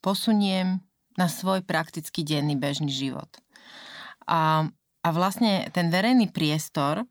posuniem na svoj prakticky denný bežný život. A, a vlastne ten verejný priestor,